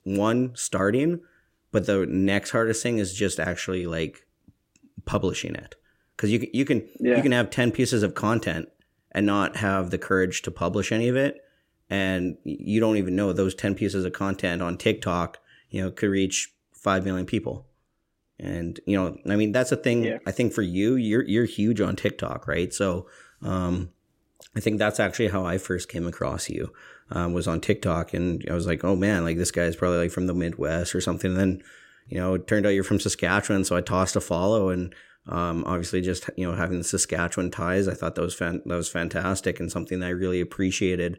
one starting, but the next hardest thing is just actually like publishing it because you you can you can, yeah. you can have 10 pieces of content and not have the courage to publish any of it and you don't even know those 10 pieces of content on TikTok you know could reach 5 million people and you know I mean that's a thing yeah. I think for you you're you're huge on TikTok right so um I think that's actually how I first came across you um, was on TikTok and I was like oh man like this guy is probably like from the midwest or something and then you know it turned out you're from Saskatchewan so I tossed a follow and um, obviously just, you know, having the Saskatchewan ties, I thought that was, fan- that was fantastic and something that I really appreciated.